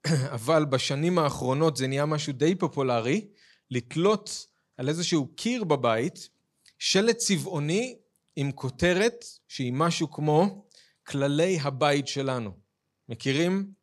אבל בשנים האחרונות זה נהיה משהו די פופולרי לתלות על איזשהו קיר בבית שלט צבעוני עם כותרת שהיא משהו כמו כללי הבית שלנו. מכירים?